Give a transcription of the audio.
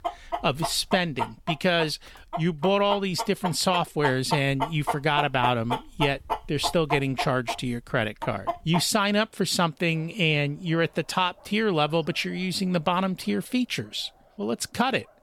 of spending because you bought all these different softwares and you forgot about them yet they're still getting charged to your credit card you sign up for something and you're at the top tier level but you're using the bottom tier features well let's cut it